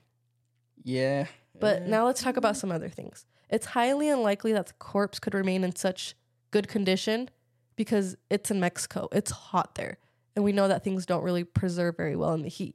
Yeah. But uh, now let's talk about some other things. It's highly unlikely that the corpse could remain in such good condition. Because it's in Mexico, it's hot there. And we know that things don't really preserve very well in the